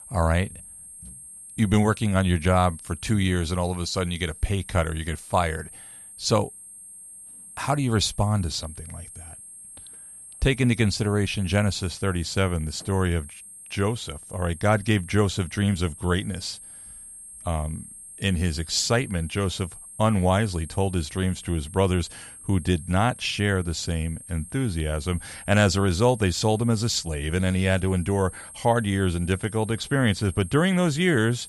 All right. You've been working on your job for two years, and all of a sudden you get a pay cut or you get fired. So, how do you respond to something like that? Take into consideration Genesis 37, the story of Joseph. All right. God gave Joseph dreams of greatness. Um, in his excitement, Joseph unwisely told his dreams to his brothers who did not share the same enthusiasm and as a result they sold him as a slave and then he had to endure hard years and difficult experiences but during those years